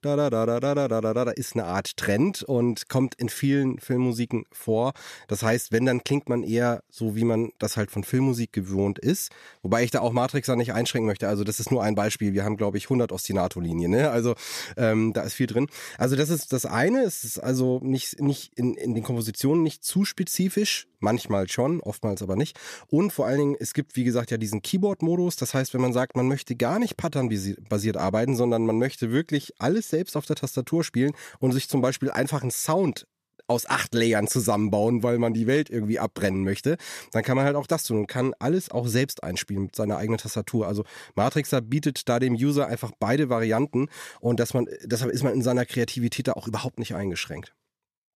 da da da da da da da ist eine Art Trend und kommt in vielen Filmmusiken vor das heißt wenn dann klingt man eher so wie man das halt von Filmmusik gewohnt ist wobei ich da auch Matrixer nicht einschränken möchte also das ist nur ein Beispiel wir haben glaube ich 100 Ostinato Linien ne also ähm, da ist viel drin also das ist das eine Es ist also nicht nicht in, in den Kompositionen nicht zu spezifisch Manchmal schon, oftmals aber nicht. Und vor allen Dingen, es gibt wie gesagt ja diesen Keyboard-Modus. Das heißt, wenn man sagt, man möchte gar nicht patternbasiert arbeiten, sondern man möchte wirklich alles selbst auf der Tastatur spielen und sich zum Beispiel einfach einen Sound aus acht Layern zusammenbauen, weil man die Welt irgendwie abbrennen möchte, dann kann man halt auch das tun und kann alles auch selbst einspielen mit seiner eigenen Tastatur. Also Matrixer bietet da dem User einfach beide Varianten und dass man, deshalb ist man in seiner Kreativität da auch überhaupt nicht eingeschränkt.